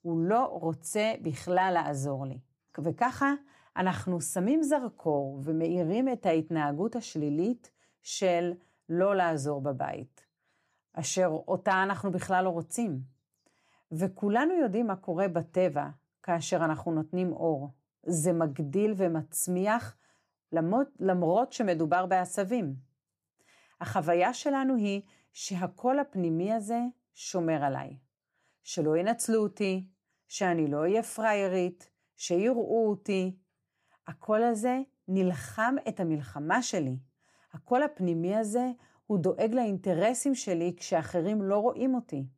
הוא לא רוצה בכלל לעזור לי. וככה אנחנו שמים זרקור ומעירים את ההתנהגות השלילית של לא לעזור בבית, אשר אותה אנחנו בכלל לא רוצים. וכולנו יודעים מה קורה בטבע, כאשר אנחנו נותנים אור, זה מגדיל ומצמיח למות, למרות שמדובר בעשבים. החוויה שלנו היא שהקול הפנימי הזה שומר עליי. שלא ינצלו אותי, שאני לא אהיה פראיירית, שיראו אותי. הקול הזה נלחם את המלחמה שלי. הקול הפנימי הזה הוא דואג לאינטרסים שלי כשאחרים לא רואים אותי.